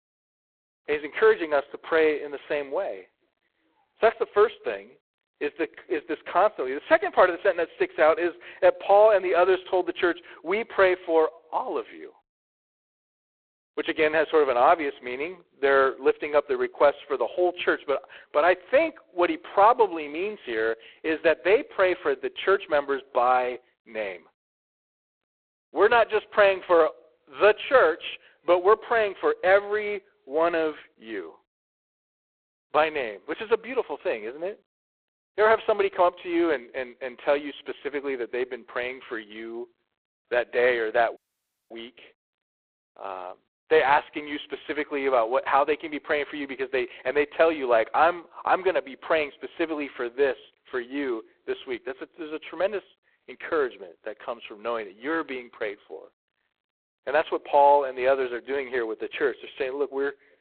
And he's encouraging us to pray in the same way. So that's the first thing. Is the is this constantly. The second part of the sentence that sticks out is that Paul and the others told the church, We pray for all of you. Which again has sort of an obvious meaning. They're lifting up the request for the whole church, but but I think what he probably means here is that they pray for the church members by name. We're not just praying for the church, but we're praying for every one of you by name, which is a beautiful thing, isn't it? Never have somebody come up to you and, and and tell you specifically that they've been praying for you that day or that week um, they're asking you specifically about what how they can be praying for you because they and they tell you like i'm i'm going to be praying specifically for this for you this week That's a, there's a tremendous encouragement that comes from knowing that you're being prayed for and that's what paul and the others are doing here with the church they're saying look we're